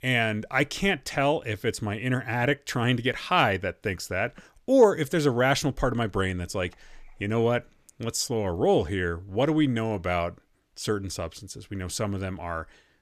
And I can't tell if it's my inner addict trying to get high that thinks that, or if there's a rational part of my brain that's like, you know what, let's slow our roll here. What do we know about certain substances? We know some of them are